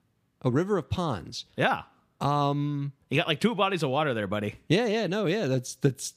a river of ponds yeah um you got like two bodies of water there buddy yeah yeah no yeah that's